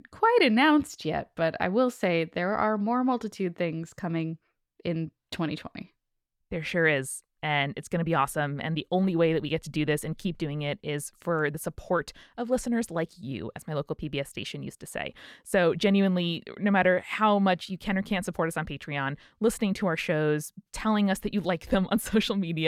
quite announced yet, but I will say there are more multitude things coming in 2020 there sure is and it's going to be awesome and the only way that we get to do this and keep doing it is for the support of listeners like you as my local pbs station used to say so genuinely no matter how much you can or can't support us on patreon listening to our shows telling us that you like them on social